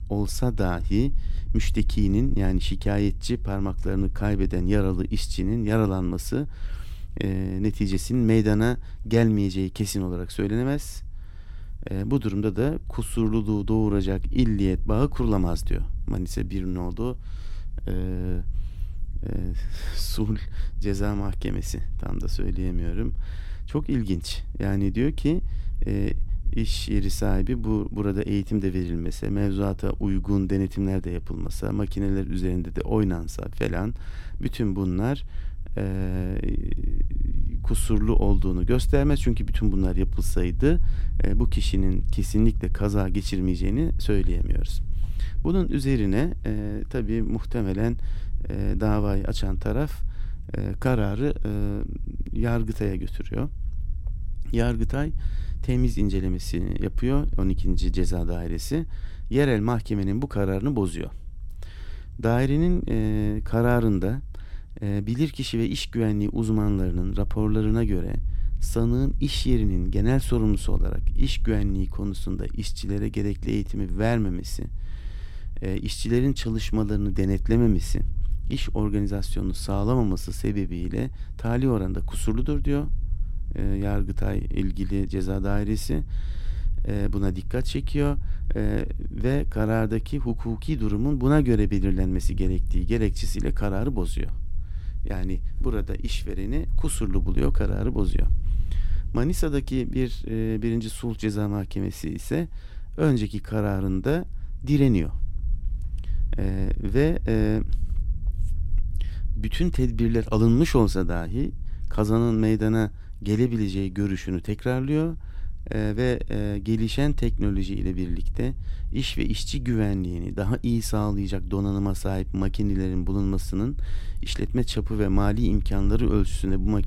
olsa dahi müştekinin yani şikayetçi parmaklarını kaybeden yaralı işçinin yaralanması e, neticesinin meydana gelmeyeceği kesin olarak söylenemez. E, bu durumda da kusurluluğu doğuracak illiyet bağı kurulamaz diyor. Manisa 1'in olduğu... E, e, Sul ceza mahkemesi tam da söyleyemiyorum. Çok ilginç. Yani diyor ki e, iş yeri sahibi bu, burada eğitim de verilmese, mevzuata uygun denetimler de yapılmasa, makineler üzerinde de oynansa falan bütün bunlar e, kusurlu olduğunu göstermez. Çünkü bütün bunlar yapılsaydı e, bu kişinin kesinlikle kaza geçirmeyeceğini söyleyemiyoruz. Bunun üzerine e, tabii muhtemelen davayı açan taraf kararı Yargıtay'a götürüyor. Yargıtay temiz incelemesini yapıyor. 12. Ceza Dairesi. Yerel mahkemenin bu kararını bozuyor. Dairenin kararında bilirkişi ve iş güvenliği uzmanlarının raporlarına göre sanığın iş yerinin genel sorumlusu olarak iş güvenliği konusunda işçilere gerekli eğitimi vermemesi işçilerin çalışmalarını denetlememesi iş organizasyonunu sağlamaması sebebiyle tali oranda kusurludur diyor e, Yargıtay ilgili ceza dairesi e, buna dikkat çekiyor e, ve karardaki hukuki durumun buna göre belirlenmesi gerektiği gerekçesiyle kararı bozuyor yani burada işvereni kusurlu buluyor kararı bozuyor Manisa'daki bir e, birinci sulh ceza mahkemesi ise önceki kararında direniyor e, ve e, bütün tedbirler alınmış olsa dahi kazanın meydana gelebileceği görüşünü tekrarlıyor e, ve e, gelişen teknoloji ile birlikte iş ve işçi güvenliğini daha iyi sağlayacak donanıma sahip makinelerin bulunmasının işletme çapı ve mali imkanları ölçüsünde bu